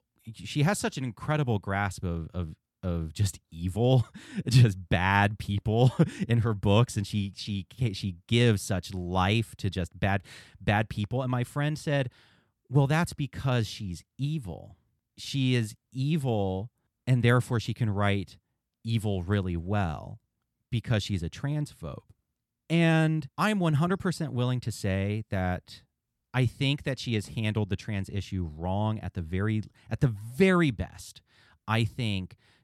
she has such an incredible grasp of of of just evil, just bad people in her books and she she she gives such life to just bad bad people and my friend said, "Well, that's because she's evil. She is evil and therefore she can write evil really well because she's a transphobe." And I'm 100% willing to say that I think that she has handled the trans issue wrong at the very at the very best. I think